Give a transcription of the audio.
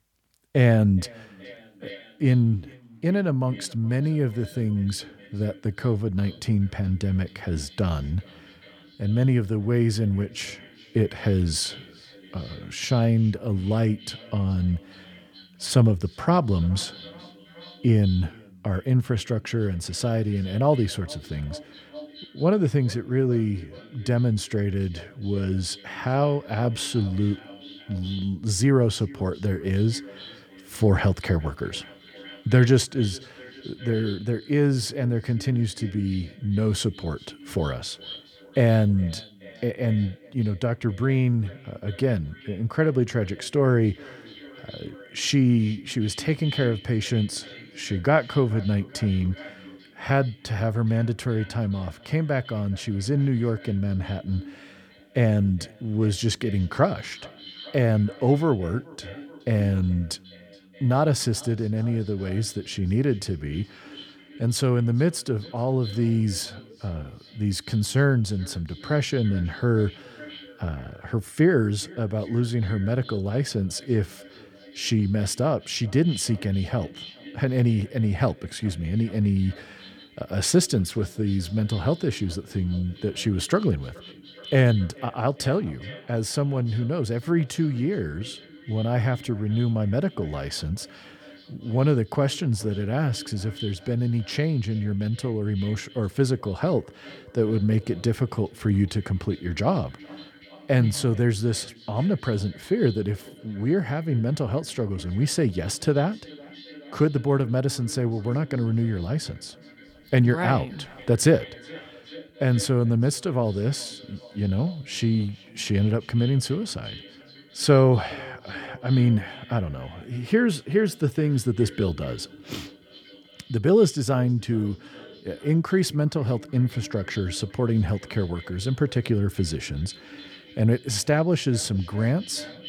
And in, in and amongst many of the things that the COVID 19 pandemic has done, and many of the ways in which it has uh, shined a light on some of the problems. In our infrastructure and society, and, and all these sorts of things, one of the things it really demonstrated was how absolute zero support there is for healthcare workers. There just is, there there is, and there continues to be no support for us. And and you know, Dr. Breen again, incredibly tragic story. Uh, she she was taking care of patients she got covid-19 had to have her mandatory time off came back on she was in new york in manhattan and was just getting crushed and overworked and not assisted in any of the ways that she needed to be and so in the midst of all of these, uh, these concerns and some depression and her, uh, her fears about losing her medical license if she messed up she didn't seek any health and any any help, excuse me any any assistance with these mental health issues that thing that she was struggling with. And I'll tell you, as someone who knows, every two years when I have to renew my medical license, one of the questions that it asks is if there's been any change in your mental or emotion or physical health that would make it difficult for you to complete your job. And so there's this omnipresent fear that if we're having mental health struggles and we say yes to that, could the board of medicine say well we're not going to renew your license and you're right. out that's it and so in the midst of all this you know she she ended up committing suicide so i mean i don't know here's here's the things that this bill does the bill is designed to increase mental health infrastructure supporting healthcare workers in particular physicians and it establishes some grants